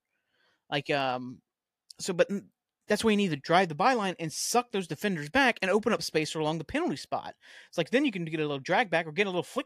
Like, um, so, but. That's why you need to drive the byline and suck those defenders back and open up space along the penalty spot. It's like then you can get a little drag back or get a little